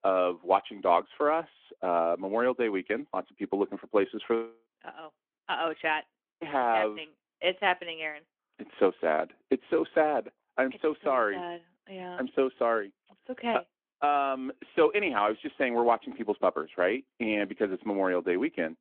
of watching dogs for us, uh, Memorial Day weekend. Lots of people looking for places for. Uh oh. Uh oh, chat. Have- it's, happening. it's happening, Aaron. It's so sad. It's so sad. I'm it's so, so sorry. Sad. Yeah, I'm so sorry. It's okay. Uh, um, so anyhow, I was just saying we're watching people's puppers, right? And because it's Memorial Day weekend,